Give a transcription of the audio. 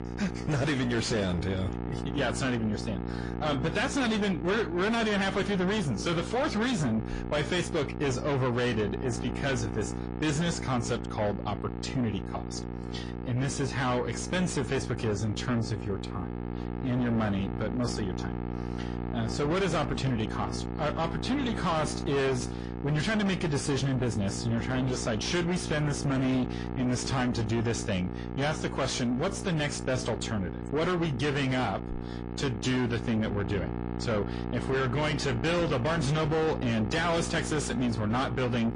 not even your sand yeah yeah it's not even your sand um, but that's not even we're we're not even halfway through the reason so the fourth reason why facebook is overrated is because of this business concept called opportunity cost and this is how expensive facebook is in terms of your time and your money but mostly your time uh, so, what is opportunity cost? Our opportunity cost is when you're trying to make a decision in business, and you're trying to decide should we spend this money in this time to do this thing? You ask the question: What's the next best alternative? What are we giving up to do the thing that we're doing? So, if we are going to build a Barnes Noble in Dallas, Texas, it means we're not building